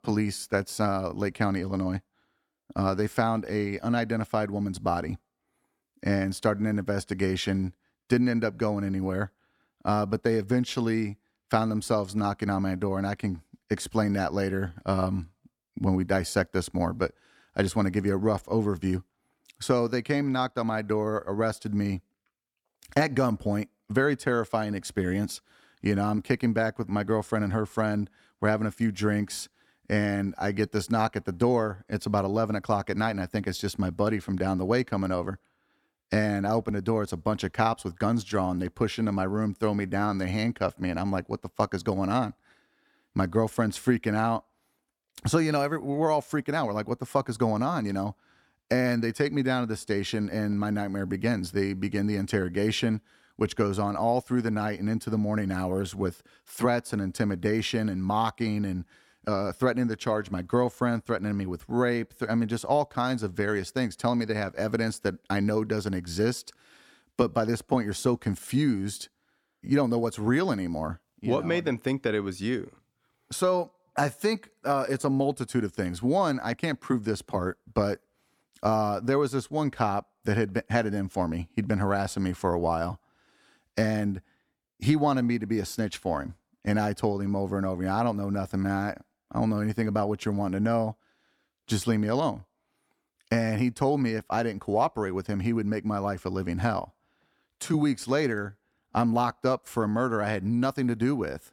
police that's uh, Lake County Illinois uh, they found a unidentified woman's body and started an investigation didn't end up going anywhere uh, but they eventually Found themselves knocking on my door, and I can explain that later um, when we dissect this more, but I just want to give you a rough overview. So they came, knocked on my door, arrested me at gunpoint, very terrifying experience. You know, I'm kicking back with my girlfriend and her friend. We're having a few drinks, and I get this knock at the door. It's about 11 o'clock at night, and I think it's just my buddy from down the way coming over and i open the door it's a bunch of cops with guns drawn they push into my room throw me down they handcuff me and i'm like what the fuck is going on my girlfriend's freaking out so you know every, we're all freaking out we're like what the fuck is going on you know and they take me down to the station and my nightmare begins they begin the interrogation which goes on all through the night and into the morning hours with threats and intimidation and mocking and uh, threatening to charge my girlfriend, threatening me with rape—I th- mean, just all kinds of various things, telling me they have evidence that I know doesn't exist. But by this point, you're so confused, you don't know what's real anymore. What know? made them think that it was you? So I think uh, it's a multitude of things. One, I can't prove this part, but uh, there was this one cop that had headed in for me. He'd been harassing me for a while, and he wanted me to be a snitch for him. And I told him over and over, again, "I don't know nothing, man." I don't know anything about what you're wanting to know. Just leave me alone. And he told me if I didn't cooperate with him, he would make my life a living hell. Two weeks later, I'm locked up for a murder I had nothing to do with,